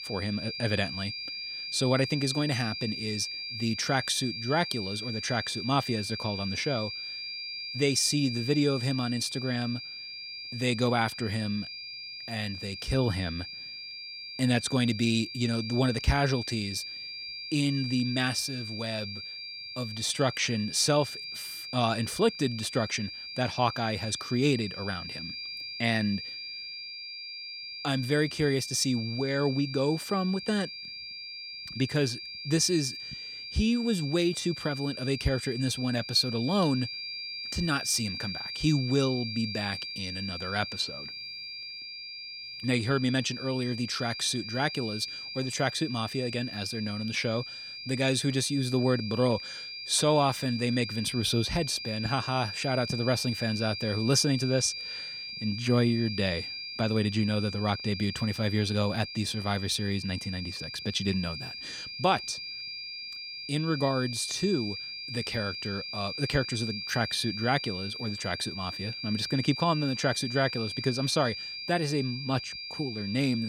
for him evidently. So what I think is going to happen is the tracksuit draculas or the tracksuit mafias they're called on the show they see the video of him on Instagram they go after him and they kill him and that's going to be you know the, one of the casualties in the massive web of destruction, self uh, inflicted destruction that Hawkeye has created around him. And I'm very curious to see where we go from with that because this is, he was way too prevalent of a character in this one episode alone to not see him come back. He will be back in another episode. Now, you heard me mention earlier the Tracksuit Draculas or the Tracksuit Mafia, again, as they're known in the show. The guys who just use the word bro. So often they make Vince Russo's head spin. Haha, shout out to the wrestling fans out there who are listening to this. Enjoy your day. By the way, did you know that The Rock debuted 25 years ago at the Survivor Series in 1996? Bet you didn't know that. But in regards to the character of, the characters of the tracksuit draculas or the tracksuit mafia and i'm just going to keep calling them the tracksuit draculas because i'm sorry that is a much cooler name